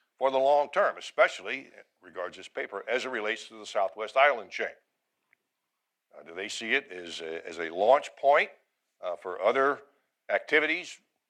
for the long term, especially in regards to this paper as it relates to the southwest island chain. Uh, do they see it as a, as a launch point uh, for other activities,